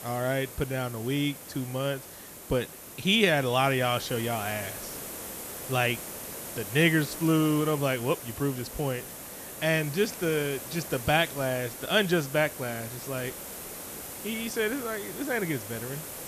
all right, put down a week, two months. But he had a lot of y'all show y'all ass, like the niggers flew, and I'm like, whoop, you proved his point. And just the just the backlash, the unjust backlash. It's like he, he said, it's like this ain't against veterans.